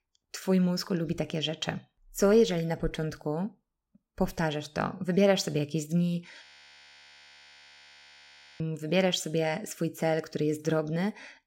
Twój mózg lubi takie rzeczy. Co jeżeli na początku... Powtarzasz to, wybierasz sobie jakieś dni, minimum, wybierasz sobie swój cel, który jest drobny,